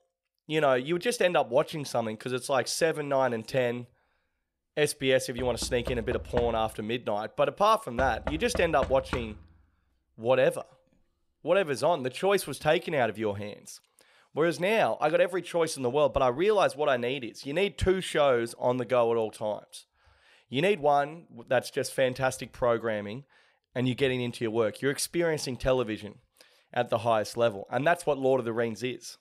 you know, you would just end up watching something because it's like 7, 9, and 10 SBS if you want to sneak in a bit of porn after midnight. But apart from that, you just end up watching whatever. Whatever's on, the choice was taken out of your hands. Whereas now, I got every choice in the world, but I realize what I need is you need two shows on the go at all times. You need one that's just fantastic programming, and you're getting into your work. You're experiencing television at the highest level. And that's what Lord of the Rings is.